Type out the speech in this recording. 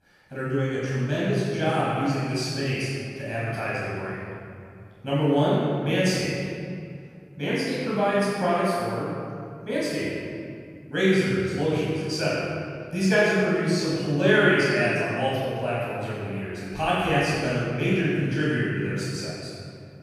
and are doing a tremendous job using this space to advertise their brand. Number one, Manscaped. Manscaped provides products for manscaping, razors, lotions, etc. These guys have produced some hilarious ads on multiple platforms over the years, and podcasts have been a major contributor to their success.